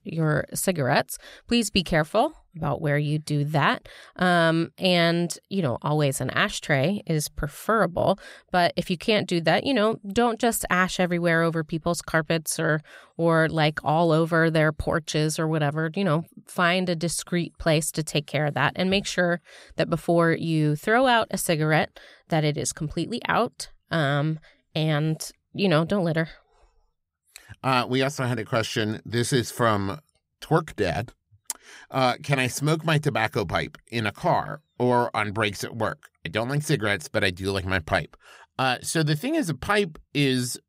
your cigarettes, please be careful about where you do that. Um, and, you know, always an ashtray is preferable. But if you can't do that, you know, don't just ash everywhere over people's carpets or, or like all over their porches or whatever. You know, find a discreet place to take care of that and make sure that before you throw out a cigarette, that it is completely out. Um, and, you know, don't litter. Uh, we also had a question. This is from Twerk dad. Uh can I smoke my tobacco pipe in a car or on breaks at work? I don't like cigarettes, but I do like my pipe. Uh so the thing is a pipe is